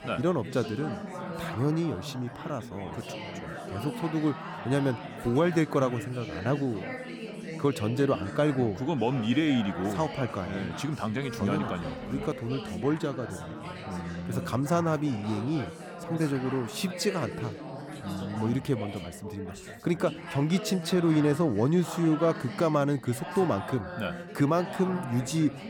네. 이런 업자들은 당연히 열심히 팔아서 그쵸, 그쵸. 계속 소득을, 왜냐하면 고갈될 거라고 생각 안 하고 그걸 전제로 안 깔고. 그건 먼 미래 의 일이고. 사업할 거 아니에요. 네. 지금 당장이 당연하죠. 중요하니까요. 그러니까 네. 돈을 더 벌자가 됩니다. 음... 그래서 감산합의 이행이 상대적으로 쉽지가 않다. 음. 뭐, 이렇게 먼저 말씀드립니다. 그러니까, 경기침체로 인해서 원유수요가 급감하는 그 속도만큼, 네. 그만큼 유지,